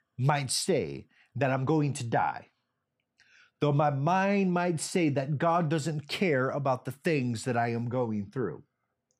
might say that I'm going to die, though my mind might say that God doesn't care about the things that I am going through,